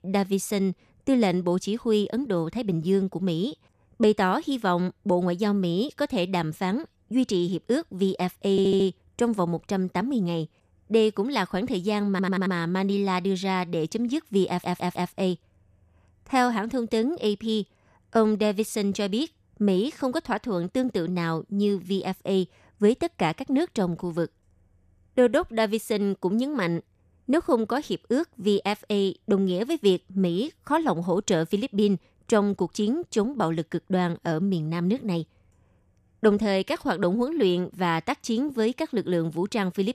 Davidson, Tư lệnh Bộ chỉ huy Ấn Độ Thái Bình Dương của Mỹ, bày tỏ hy vọng Bộ Ngoại giao Mỹ có thể đàm phán duy trì hiệp ước VFA trong vòng 180 ngày, đây cũng là khoảng thời gian mà Manila đưa ra để chấm dứt VFA. Theo hãng thông tấn AP, ông Davidson cho biết Mỹ không có thỏa thuận tương tự nào như VFA với tất cả các nước trong khu vực. Đô đốc Davidson cũng nhấn mạnh, nếu không có hiệp ước VFA đồng nghĩa với việc Mỹ khó lòng hỗ trợ Philippines trong cuộc chiến chống bạo lực cực đoan ở miền nam nước này. Đồng thời, các hoạt động huấn luyện và tác chiến với các lực lượng vũ trang